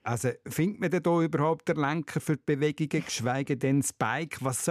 Also findet mir da überhaupt der Lenker für die Bewegungen, geschweige denn Spike? Was